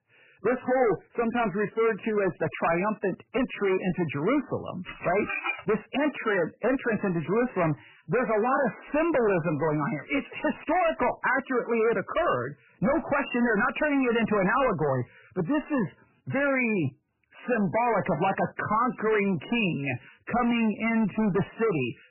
this whole sometimes referred to as the triumphant entry into jerusalem right this entrance into Jerusalem, there's a lot of symbolism going on here. It's historical, accurately, it occurred, no question there, not turning it into an allegory, but this is very symbolic of like a conquering king coming into the city